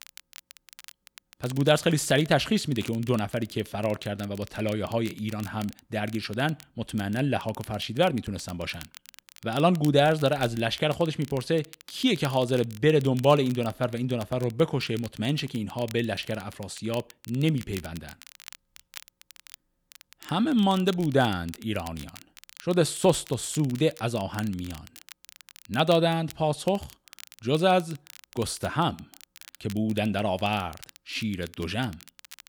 پس گودرس خیلی سریع تشخیص میده که اون دو نفری که فرار کردن و با طلایه‌های ایران هم درگیر شدن مطمئنا لحاک و فرشیدور میتونستن باشن و الان گودرز داره از لشکر خودش میپرسه کیه که حاضر بره دنبال این دو نفر و این دو نفر رو بکشه مطمئن شه که اینها به لشکر افراسیاب نمیپیوندند همه مانده بودند ایرانیان شده سست و سوده از آهن میان ندادند پاسخ جز از گسته هم که بودن در آورد شیر دوژم